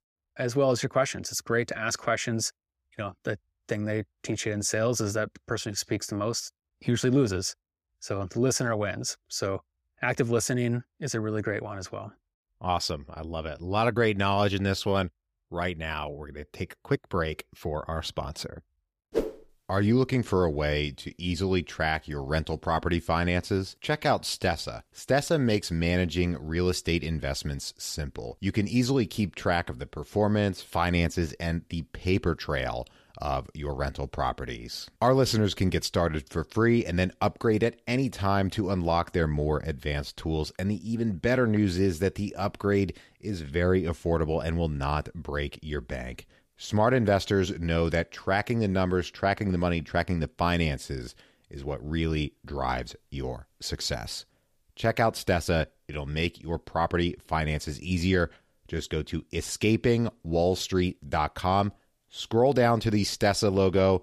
as well as your questions. It's great to ask questions. You know, the thing they teach you in sales is that the person who speaks the most usually loses. So the listener wins. So active listening is a really great one as well. Awesome. I love it. A lot of great knowledge in this one. Right now, we're going to take a quick break for our sponsor. Are you looking for a way to easily track your rental property finances? Check out Stessa. Stessa makes managing real estate investments simple. You can easily keep track of the performance, finances, and the paper trail. Of your rental properties. Our listeners can get started for free and then upgrade at any time to unlock their more advanced tools. And the even better news is that the upgrade is very affordable and will not break your bank. Smart investors know that tracking the numbers, tracking the money, tracking the finances is what really drives your success. Check out Stessa, it'll make your property finances easier. Just go to escapingwallstreet.com. Scroll down to the Stessa logo